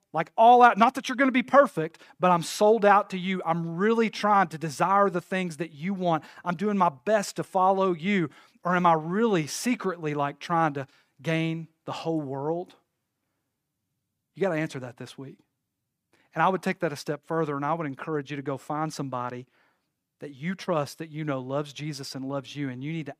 like all out not that you're going to be perfect but i'm sold out to you i'm really trying to desire the things that you want i'm doing my best to follow you or am i really secretly like trying to gain the whole world you got to answer that this week and I would take that a step further, and I would encourage you to go find somebody that you trust, that you know loves Jesus and loves you, and you need to